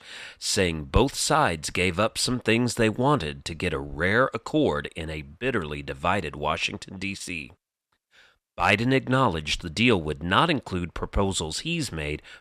saying both sides gave up some things they wanted to get a rare accord in a bitterly divided Washington, D.C. Biden acknowledged the deal would not include proposals he's made